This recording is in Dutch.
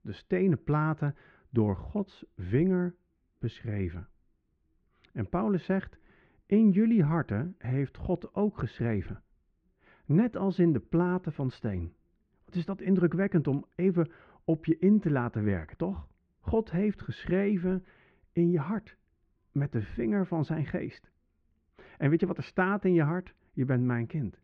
de stenen platen, door Gods vinger beschreven. En Paulus zegt: In jullie harten heeft God ook geschreven, net als in de platen van steen. Is dat indrukwekkend om even op je in te laten werken, toch? God heeft geschreven in je hart met de vinger van zijn geest. En weet je wat er staat in je hart? Je bent mijn kind.